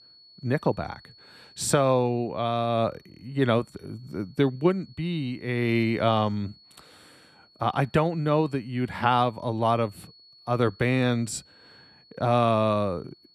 Nickelback. So, uh, you know, th- th- there wouldn't be a. Um, uh, I don't know that you'd have a lot of other bands.